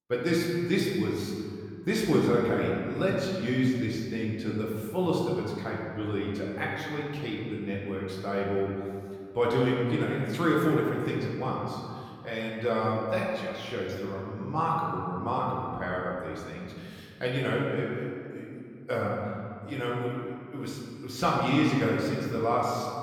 but this this was this was okay let's use this thing to the fullest of its capability to actually keep the network stable by doing you know three or four different things at once and uh, that just shows the remarkable remarkable power of these things and you know it, it, um you know it was some years ago since the last